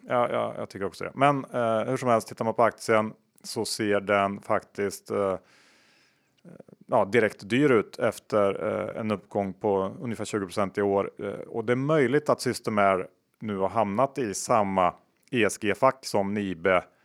Ja, ja, jag tycker också det. Men hur som helst, tittar man på aktien så ser den faktiskt eh, ja, direkt dyr ut efter eh, en uppgång på ungefär 20 i år. Eh, och det är möjligt att är nu har hamnat i samma ESG fack som nibe eh,